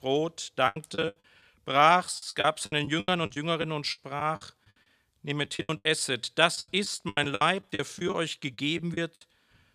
dankte, brach es, gab es seinen Jüngern und Jüngerinnen und sprach, »Nehmt hin und esset, das ist mein Leib, der für euch gegeben wird.